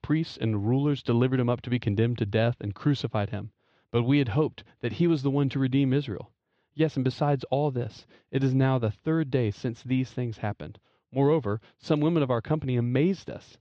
priests and rulers delivered him up to be condemned to death and crucified him but we had hoped that he was the one to redeem Israel yes and besides all this it is now the third day since these things happened moreover some women of our company amazed us